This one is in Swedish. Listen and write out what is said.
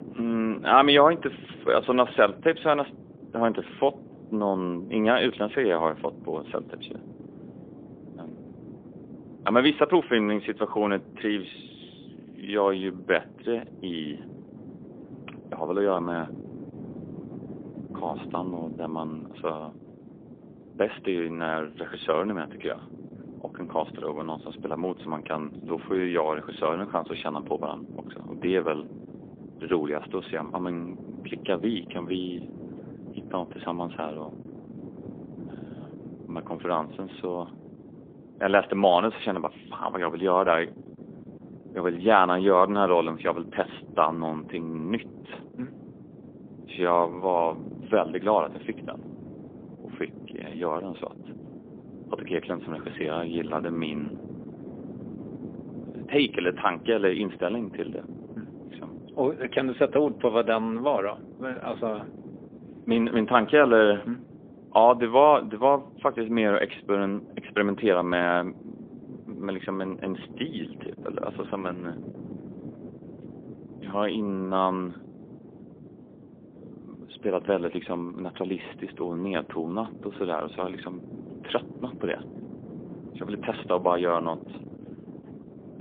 jag har inte, f- alltså när self-tape så har jag inte fått någon, inga utländska grejer har jag fått på self-tape men, ju. Ja, men vissa profilningssituationer trivs jag ju bättre i. Det har väl att göra med kastan och där man, alltså, bäst är ju när regissören är med tycker jag. Och en kaster och någon som spelar mot. Då får ju jag och regissören en chans att känna på varandra också. Och det är väl det roligaste att se om, ah, klickar vi, kan vi hitta något tillsammans här? Och eh, med konferensen så, när jag läste manus så kände jag bara, fan vad jag vill göra där. Jag vill gärna göra den här rollen för jag vill testa någonting nytt. Mm. Så jag var väldigt glad att jag fick den. Och fick göra den så att Patrik Eklund som regisserar gillade min take eller tanke eller inställning till det. Mm. Liksom. Och Kan du sätta ord på vad den var då? Alltså... Min, min tanke eller? Mm. Ja, det var, det var faktiskt mer att exper- experimentera med, med liksom en, en stil, typ. Eller? Alltså som en... Jag har innan spelat väldigt liksom naturalistiskt och nedtonat och sådär. Och så har jag liksom tröttnat på det. Så jag ville testa att bara göra något...